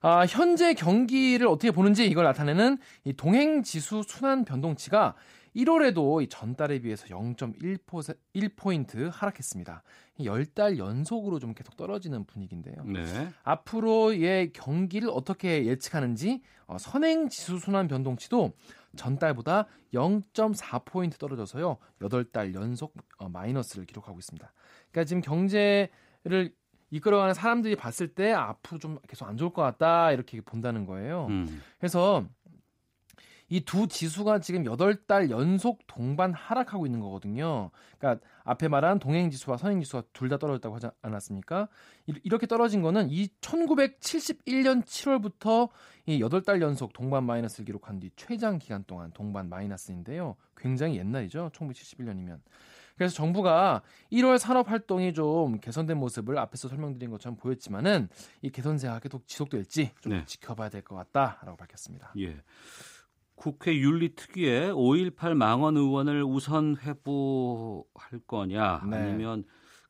아, 현재 경기를 어떻게 보는지 이걸 나타내는 이 동행 지수 순환 변동치가 1월에도 이 전달에 비해서 0.1포인트 하락했습니다. 10달 연속으로 좀 계속 떨어지는 분위기인데요. 네. 앞으로의 경기를 어떻게 예측하는지 선행지수순환 변동치도 전달보다 0.4포인트 떨어져서요. 8달 연속 마이너스를 기록하고 있습니다. 그러니까 지금 경제를 이끌어가는 사람들이 봤을 때 앞으로 좀 계속 안 좋을 것 같다 이렇게 본다는 거예요. 음. 그래서 이두 지수가 지금 8달 연속 동반 하락하고 있는 거거든요. 그니까 러 앞에 말한 동행지수와 선행지수가 둘다 떨어졌다고 하지 않았습니까? 이렇게 떨어진 거는 이 1971년 7월부터 이 8달 연속 동반 마이너스를 기록한 뒤 최장 기간 동안 동반 마이너스인데요. 굉장히 옛날이죠. 1971년이면. 그래서 정부가 1월 산업 활동이 좀 개선된 모습을 앞에서 설명드린 것처럼 보였지만은 이개선세가 계속 지속될지 좀 네. 지켜봐야 될것 같다라고 밝혔습니다. 예. 국회 윤리 특위에518 망원 의원을 우선 회부할 거냐 네. 아니면